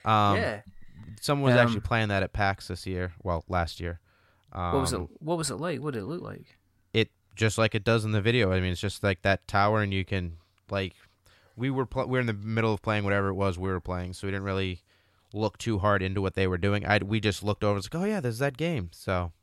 Someone was um, actually playing that at PAX this year, well, last year. Um, what was it What was it like? What did it look like? It just like it does in the video. I mean, it's just like that tower and you can like We were pl- we we're in the middle of playing whatever it was we were playing, so we didn't really look too hard into what they were doing. I we just looked over and was like, "Oh, yeah, there's that game." So